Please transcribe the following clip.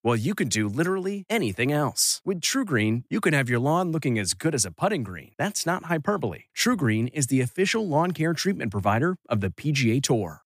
while well, you can do literally anything else. With True Green, you can have your lawn looking as good as a putting green. That's not hyperbole. True Green is the official lawn care treatment provider of the PGA Tour.